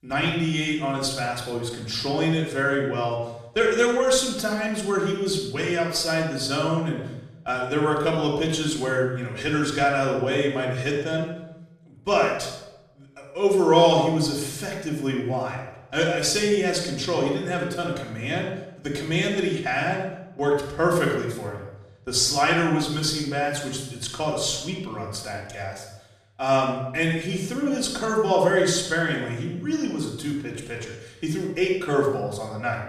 98 on his fastball he was controlling it very well there, there were some times where he was way outside the zone and uh, there were a couple of pitches where you know hitters got out of the way he might have hit them but Overall, he was effectively wild. I, I say he has control. He didn't have a ton of command, but the command that he had worked perfectly for him. The slider was missing bats, which it's called a sweeper on Statcast, um, and he threw his curveball very sparingly. He really was a two pitch pitcher. He threw eight curveballs on the night,